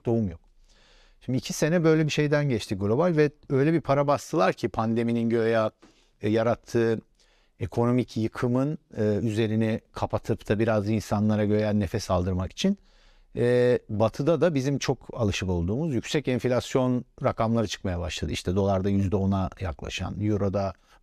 tohum yok. Şimdi iki sene böyle bir şeyden geçti global ve öyle bir para bastılar ki pandeminin göğe yarattığı ekonomik yıkımın e, üzerine kapatıp da biraz insanlara göğe nefes aldırmak için. E, batıda da bizim çok alışık olduğumuz yüksek enflasyon rakamları çıkmaya başladı. İşte dolarda %10'a yaklaşan, euroda